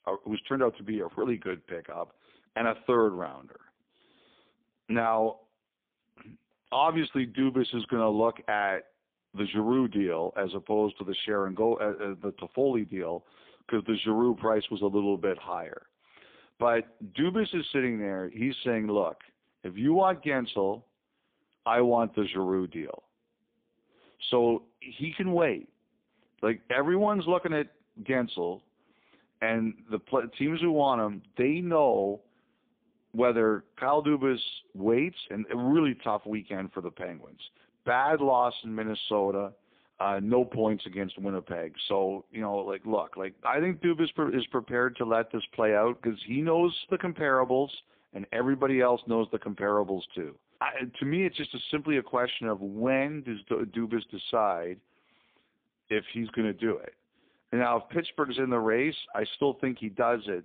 who's turned out to be a really good pickup and a third rounder. Now, obviously Dubas is going to look at the Giroux deal as opposed to the Sharon Go- uh, the Toffoli deal because the Giroux price was a little bit higher. But Dubas is sitting there; he's saying, "Look, if you want Gensel." I want the Giroux deal, so he can wait. Like everyone's looking at Gensel, and the play- teams who want him, they know whether Kyle Dubas waits. And a really tough weekend for the Penguins: bad loss in Minnesota, uh, no points against Winnipeg. So you know, like, look, like I think Dubas pre- is prepared to let this play out because he knows the comparables, and everybody else knows the comparables too. I, to me, it's just a, simply a question of when does D- dubas decide if he's going to do it. And now, if pittsburgh's in the race, i still think he does it,